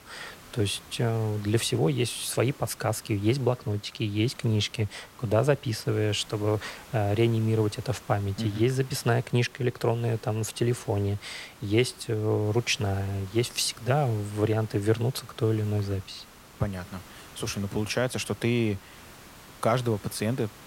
То есть для всего есть свои подсказки, есть блокнотики, есть книжки, куда записываешь, чтобы реанимировать это в памяти. Угу. Есть записная книжка электронная там в телефоне, есть ручная. Есть всегда варианты вернуться к той или иной записи. Понятно. Слушай, ну получается, что ты каждого пациента